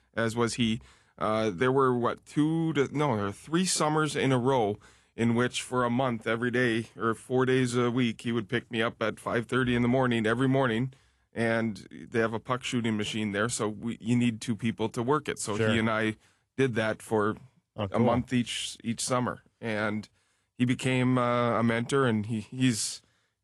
as was he, uh, there were, what, two to – no, there were three summers in a row in which for a month every day or four days a week he would pick me up at 5.30 in the morning every morning – and they have a puck shooting machine there so we, you need two people to work it so sure. he and i did that for oh, cool. a month each each summer and he became uh, a mentor and he, he's